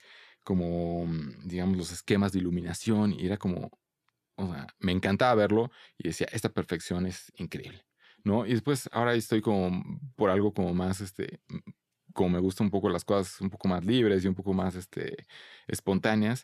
como digamos los esquemas de iluminación y era como, o sea, me encantaba verlo y decía, esta perfección es increíble, ¿no? Y después ahora estoy como por algo como más este como me gustan un poco las cosas un poco más libres y un poco más, este, espontáneas